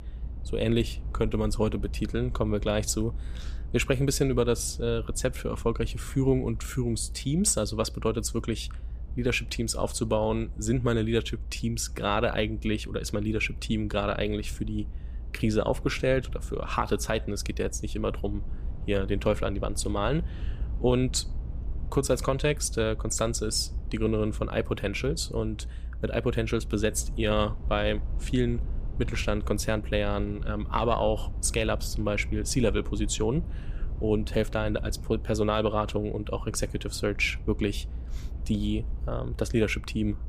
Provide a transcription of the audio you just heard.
so ähnlich könnte man es heute betiteln. Kommen wir gleich zu. Wir sprechen ein bisschen über das äh, Rezept für erfolgreiche Führung und Führungsteams, also was bedeutet es wirklich Leadership Teams aufzubauen? Sind meine Leadership Teams gerade eigentlich oder ist mein Leadership Team gerade eigentlich für die Krise aufgestellt oder für harte Zeiten? Es geht ja jetzt nicht immer drum hier den Teufel an die Wand zu malen. Und kurz als Kontext, Konstanze ist die Gründerin von iPotentials und mit iPotentials besetzt ihr bei vielen Mittelstand, Konzernplayern, aber auch Scale-Ups zum Beispiel, C-Level-Positionen und hilft da als Personalberatung und auch Executive Search wirklich die, das Leadership-Team